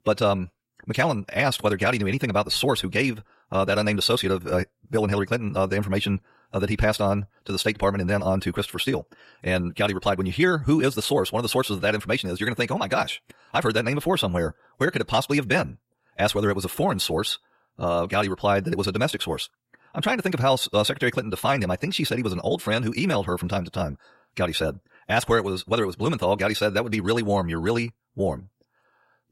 But, um, McCallum asked whether Gowdy knew anything about the source who gave, uh, that unnamed associate of, uh, Bill and Hillary Clinton, uh, the information uh, that he passed on to the State Department and then on to Christopher Steele. And Gowdy replied, when you hear who is the source, one of the sources of that information is, you're going to think, oh my gosh, I've heard that name before somewhere. Where could it possibly have been? Asked whether it was a foreign source. Uh, Gowdy replied that it was a domestic source. I'm trying to think of how uh, Secretary Clinton defined him. I think she said he was an old friend who emailed her from time to time, Gowdy said. Asked whether it was Blumenthal. Gowdy said, that would be really warm. You're really warm.